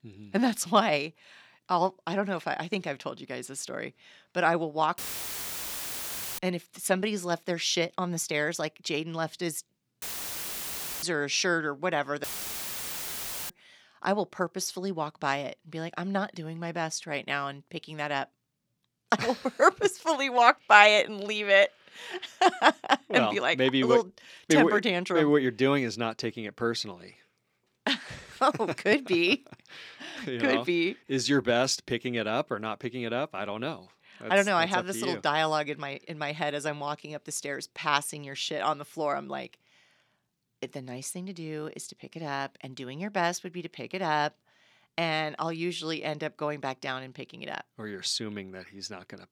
And that's why I'll, I don't know if I, I, think I've told you guys this story, but I will walk And if somebody's left their shit on the stairs, like Jaden left his, shoes or a shirt or whatever, the I will purposefully walk by it and be like, I'm not doing my best right now and picking that up. I will purposefully walk by it and leave it. and well, be like, maybe, a what, little maybe, temper what, tantrum. maybe what you're doing is not taking it personally. Oh, could be. could know, be. Is your best picking it up or not picking it up? I don't know. That's, I don't know. I have this little you. dialogue in my in my head as I'm walking up the stairs, passing your shit on the floor. I'm like, it, the nice thing to do is to pick it up and doing your best would be to pick it up. And I'll usually end up going back down and picking it up. Or you're assuming that he's not gonna